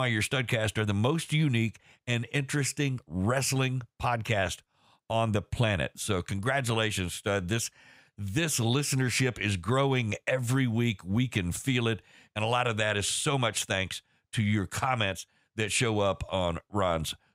your studcasts are the most unique and interesting wrestling podcast on the planet. So congratulations, stud. This this listenership is growing every week. We can feel it. And a lot of that is so much thanks to your comments that show up on Ron's